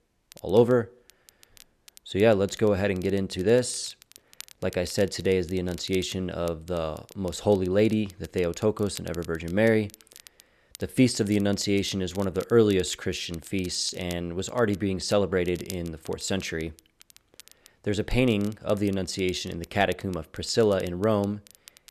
all over. So, yeah, let's go ahead and get into this. Like I said, today is the Annunciation of the Most Holy Lady, the Theotokos, and Ever Virgin Mary. The Feast of the Annunciation is one of the earliest Christian feasts and was already being celebrated in the fourth century. There's a painting of the Annunciation in the Catacomb of Priscilla in Rome.